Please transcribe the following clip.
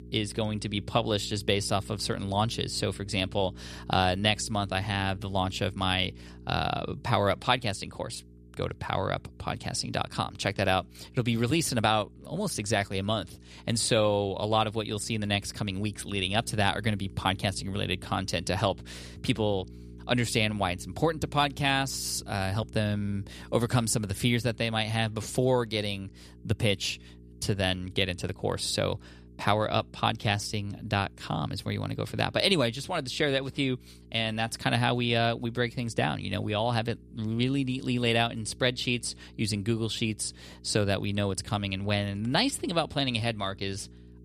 is going to be published is based off of certain launches. So for example, now. Uh, Next month, I have the launch of my uh, Power Up Podcasting course. Go to poweruppodcasting.com. Check that out. It'll be released in about almost exactly a month. And so, a lot of what you'll see in the next coming weeks leading up to that are going to be podcasting related content to help people understand why it's important to podcasts, uh, help them overcome some of the fears that they might have before getting the pitch to then get into the course. So, Poweruppodcasting.com is where you want to go for that. But anyway, I just wanted to share that with you. And that's kind of how we uh, we break things down. You know, we all have it really neatly laid out in spreadsheets using Google Sheets so that we know what's coming and when. And the nice thing about planning ahead, Mark, is